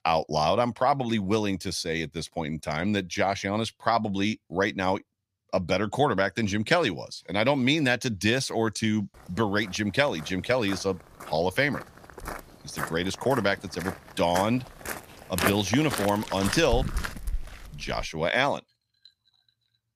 out loud. I'm probably willing to say at this point in time that Josh Allen is probably right now a better quarterback than Jim Kelly was. And I don't mean that to diss or to berate Jim Kelly. Jim Kelly is a Hall of Famer, he's the greatest quarterback that's ever donned a Bills uniform until Joshua Allen.